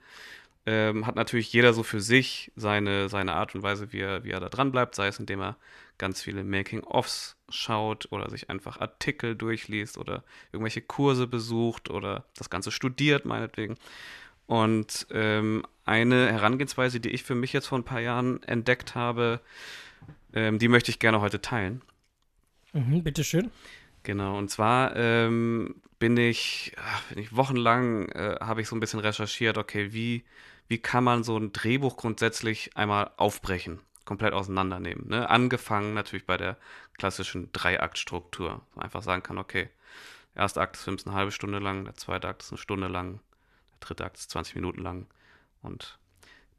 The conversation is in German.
Ähm, hat natürlich jeder so für sich seine, seine Art und Weise, wie er, wie er da dran bleibt, sei es indem er ganz viele Making-ofs schaut oder sich einfach Artikel durchliest oder irgendwelche Kurse besucht oder das Ganze studiert, meinetwegen. Und ähm, eine Herangehensweise, die ich für mich jetzt vor ein paar Jahren entdeckt habe, ähm, die möchte ich gerne heute teilen. Mhm, bitteschön. Genau, und zwar. Ähm, bin ich, bin ich wochenlang, äh, habe ich so ein bisschen recherchiert, okay, wie wie kann man so ein Drehbuch grundsätzlich einmal aufbrechen, komplett auseinandernehmen. Ne? Angefangen natürlich bei der klassischen Drei-Akt-Struktur. Wo man einfach sagen kann, okay, der erste Akt ist eine halbe Stunde lang, der zweite Akt ist eine Stunde lang, der dritte Akt ist 20 Minuten lang. Und